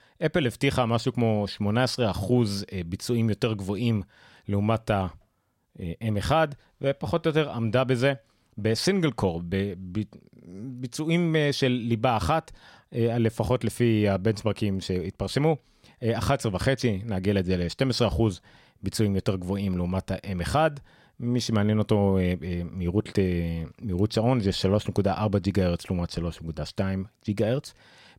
אפל הבטיחה משהו כמו 18% ביצועים יותר גבוהים לעומת ה-M1, ופחות או יותר עמדה בזה בסינגל קור, בביצועים של ליבה אחת, לפחות לפי הבנצמרקים שהתפרשמו, 11.5, נהגל את זה ל-12% ביצועים יותר גבוהים לעומת ה-M1. מי שמעניין אותו מהירות ההון זה 3.4 גיגה ארץ לעומת 3.2 גיגה ארץ,